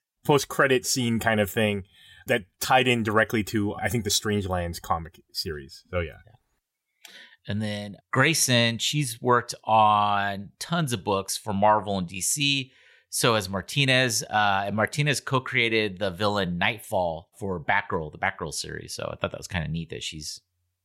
Post credit scene kind of thing that tied in directly to, I think, the Strange Lands comic series. So, yeah. And then Grayson, she's worked on tons of books for Marvel and DC. So, as Martinez, uh, and Martinez co created the villain Nightfall for Backroll, the Backroll series. So, I thought that was kind of neat that she's